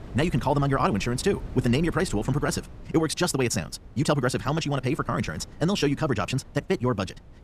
Now you can call them on your auto insurance too with the Name Your Price tool from Progressive. It works just the way it sounds. You tell Progressive how much you want to pay for car insurance, and they'll show you coverage options that fit your budget.